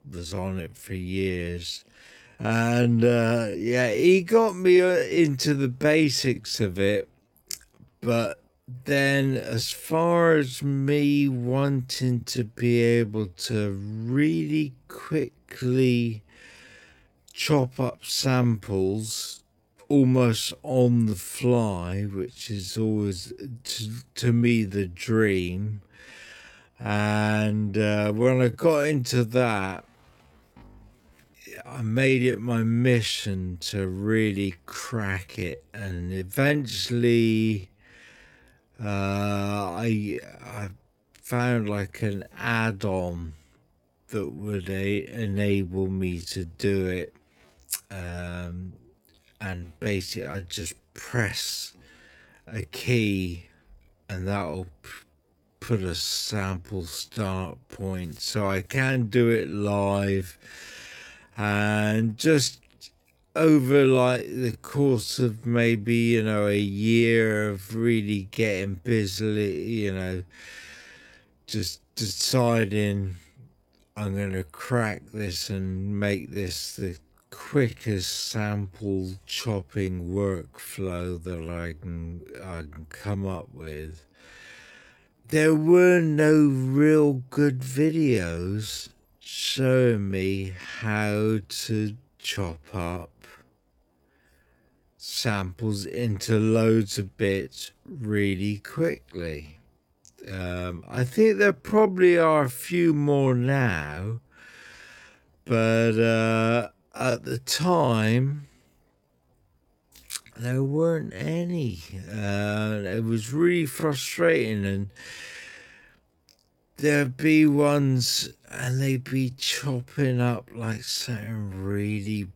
was on it for years. And uh, yeah, he got me into the basics of it. But then, as far as me wanting to be able to really quickly chop up samples almost on the fly, which is always to, to me the dream. And uh, when I got into that, I made it my mission to really crack it. And eventually, uh, I, I found like an add on that would a- enable me to do it. Um, and basically, I just press a key and that will p- put a sample start point. So I can do it live and just over like the course of maybe you know a year of really getting busy you know just deciding i'm going to crack this and make this the quickest sample chopping workflow that i can i can come up with there were no real good videos showing me how to chop up samples into loads of bits really quickly um, i think there probably are a few more now but uh, at the time there weren't any and uh, it was really frustrating and there'd be ones and they'd be chopping up like something really